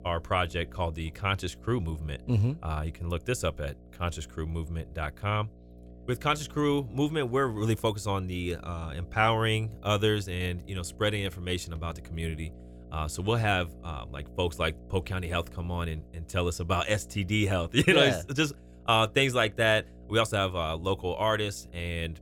our project called the conscious crew movement mm-hmm. uh, you can look this up at ConsciousCrewMovement.com. with conscious crew movement we're really focused on the uh, empowering others and you know spreading information about the community uh, so we'll have uh, like folks like Polk County Health come on and, and tell us about STD health you know yeah. just uh, things like that we also have uh, local artists and